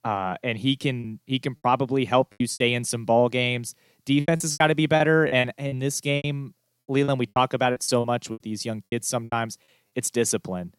uh, and he can he can probably help you stay in some ball games defense has got to be better and in this game leland we talk about it so much with these young kids sometimes it's discipline